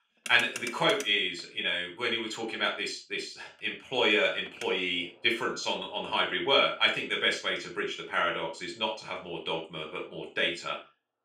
and the quote is you know when you were talking about this this employer employee difference on on hybrid work i think the best way to bridge the paradox is not to have more dogma but more data